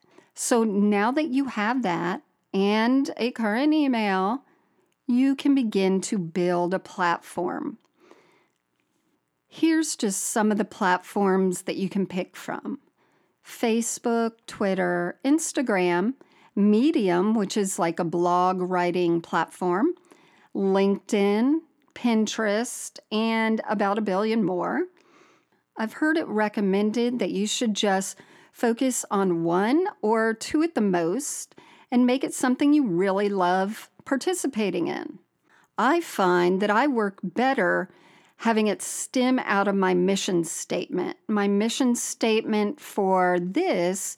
So now that you have that and a current email, you can begin to build a platform. Here's just some of the platforms that you can pick from. Facebook, Twitter, Instagram, Medium, which is like a blog writing platform, LinkedIn, Pinterest, and about a billion more. I've heard it recommended that you should just focus on one or two at the most and make it something you really love participating in. I find that I work better. Having it stem out of my mission statement. My mission statement for this